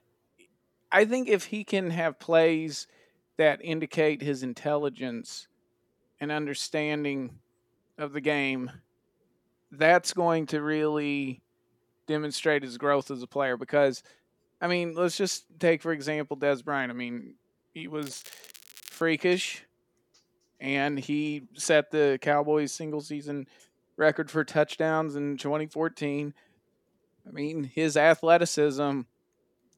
I think if he can have plays that indicate his intelligence and understanding of the game, that's going to really demonstrate his growth as a player. Because, I mean, let's just take, for example, Des Bryant. I mean, he was freakish and he set the cowboys single season record for touchdowns in 2014 i mean his athleticism